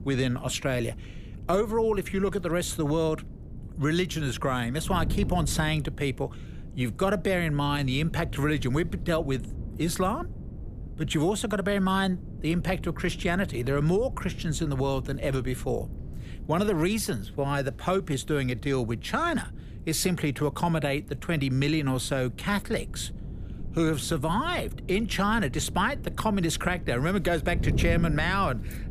within Australia. Overall, if you look at the rest of the world, religion is growing. That's why I keep on saying to people, you've got to bear in mind the impact of religion. We've dealt with Islam. But you've also got to bear in mind the impact of Christianity. There are more Christians in the world than ever before. One of the reasons why the Pope is doing a deal with China is simply to accommodate the 20 million or so Catholics who have survived in China despite the communist crackdown. Remember, it goes back to Chairman Mao and